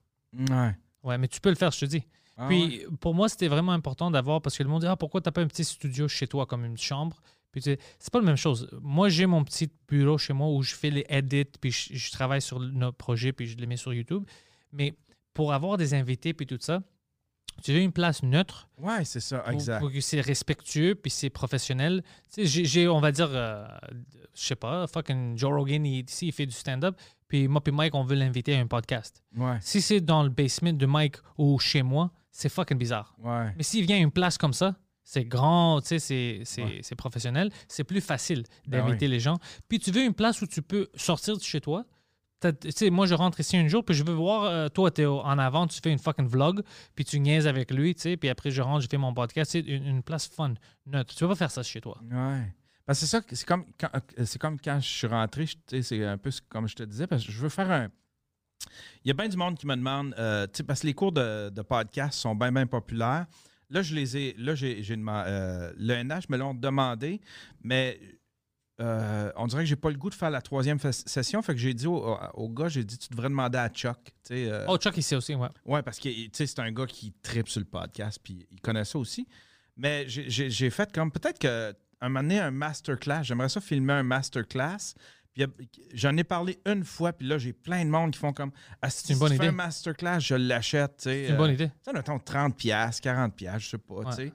Ouais. Ouais, mais tu peux le faire, je te dis. Ah puis ouais. pour moi, c'était vraiment important d'avoir parce que le monde dit, ah, pourquoi tu pas un petit studio chez toi comme une chambre? C'est pas la même chose. Moi, j'ai mon petit bureau chez moi où je fais les edits, puis je, je travaille sur nos projets, puis je les mets sur YouTube. Mais pour avoir des invités, puis tout ça, tu veux une place neutre. Ouais, c'est ça, pour, exact. Pour que c'est respectueux, puis c'est professionnel. Tu sais, j'ai, j'ai on va dire, euh, je sais pas, fucking Joe Rogan, ici, il fait du stand-up, puis moi, puis Mike, on veut l'inviter à un podcast. Ouais. Si c'est dans le basement de Mike ou chez moi, c'est fucking bizarre. Ouais. Mais s'il vient à une place comme ça. C'est grand, c'est, c'est, ouais. c'est professionnel. C'est plus facile d'inviter ben oui. les gens. Puis tu veux une place où tu peux sortir de chez toi. Moi, je rentre ici un jour, puis je veux voir. Euh, toi, Théo, en avant, tu fais une fucking vlog, puis tu niaises avec lui, puis après, je rentre, je fais mon podcast. C'est Une, une place fun, neutre. Tu ne veux pas faire ça chez toi. Oui. Parce que c'est comme quand je suis rentré, c'est un peu comme je te disais, parce que je veux faire un. Il y a bien du monde qui me demande. Parce que les cours de podcast sont bien, bien populaires. Là, je les ai. Là, j'ai, j'ai demandé. Euh, L'ENH me l'ont demandé, mais, là, on, mais euh, on dirait que je pas le goût de faire la troisième f- session. Fait que j'ai dit au, au gars, j'ai dit, tu devrais demander à Chuck. Euh, oh, Chuck, il sait aussi, ouais. Ouais, parce que c'est un gars qui trippe sur le podcast, puis il connaît ça aussi. Mais j'ai, j'ai, j'ai fait comme. Peut-être qu'à un moment donné, un masterclass. J'aimerais ça filmer un masterclass. Puis, j'en ai parlé une fois puis là j'ai plein de monde qui font comme ah si c'est une tu bonne fais idée un masterclass je l'achète tu sais, c'est une euh, bonne idée ça 30 pièces 40 pièces je sais pas ouais. tu sais